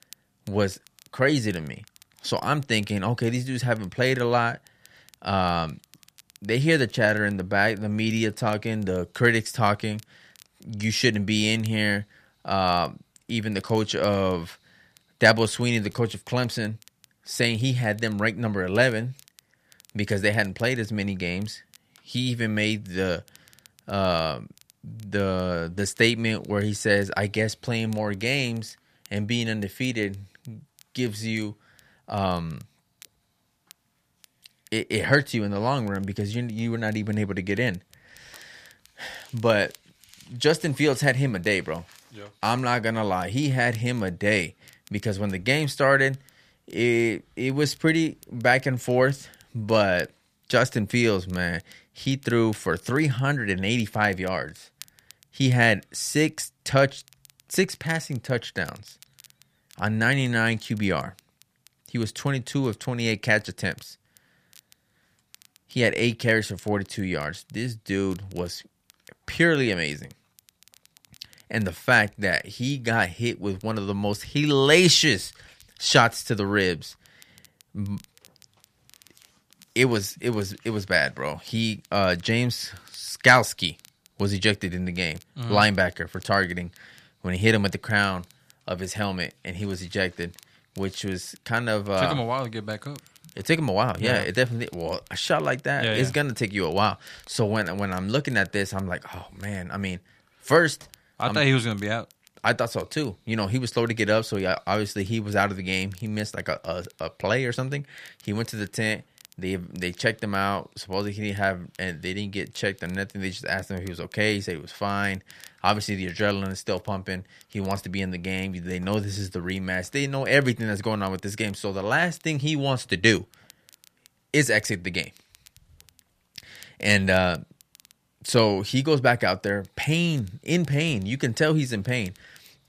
was crazy to me so i'm thinking okay these dudes haven't played a lot um they hear the chatter in the back the media talking the critics talking you shouldn't be in here. Uh, even the coach of Dabo Sweeney, the coach of Clemson, saying he had them ranked number eleven because they hadn't played as many games. He even made the uh, the the statement where he says, "I guess playing more games and being undefeated gives you um, it, it hurts you in the long run because you you were not even able to get in, but." Justin Fields had him a day, bro. Yeah. I'm not gonna lie, he had him a day because when the game started, it it was pretty back and forth. But Justin Fields, man, he threw for 385 yards. He had six touch, six passing touchdowns on 99 QBR. He was 22 of 28 catch attempts. He had eight carries for 42 yards. This dude was purely amazing. And the fact that he got hit with one of the most hellacious shots to the ribs, it was it was it was bad, bro. He uh, James Skalski was ejected in the game, mm-hmm. linebacker for targeting when he hit him with the crown of his helmet, and he was ejected, which was kind of uh, it took him a while to get back up. It took him a while, yeah. yeah. It definitely well a shot like that, yeah, it's yeah. gonna take you a while. So when when I'm looking at this, I'm like, oh man. I mean, first. I um, thought he was gonna be out. I thought so too. You know, he was slow to get up, so yeah, obviously he was out of the game. He missed like a, a a play or something. He went to the tent, they they checked him out. Supposedly he didn't have and they didn't get checked or nothing. They just asked him if he was okay, he said he was fine. Obviously the adrenaline is still pumping. He wants to be in the game. They know this is the rematch. They know everything that's going on with this game. So the last thing he wants to do is exit the game. And uh so he goes back out there, pain in pain. You can tell he's in pain.